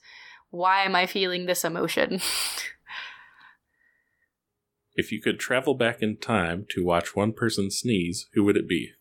Why am I feeling this emotion? if you could travel back in time to watch one person sneeze, who would it be?